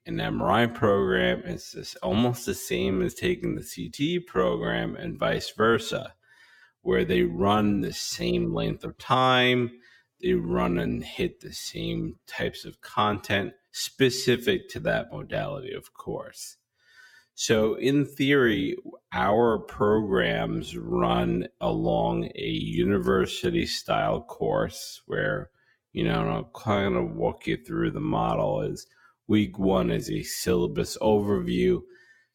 an MRI program, it's just almost the same as taking the CT program, and vice versa, where they run the same length of time, they run and hit the same types of content specific to that modality, of course. So in theory, our programs run along a university-style course where, you know, and I'll kind of walk you through the model is week one is a syllabus overview,